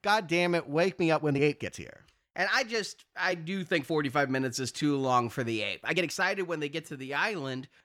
God damn it, wake me up when the ape gets here. And I just, I do think 45 minutes is too long for the ape. I get excited when they get to the island,